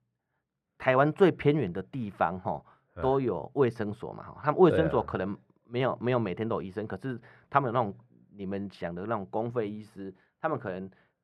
台湾最偏远的地方哈，都有卫生所嘛，他们卫生所可能没有,、啊、沒,有没有每天都有医生，可是他们有那种你们想的那种公费医师，他们可能。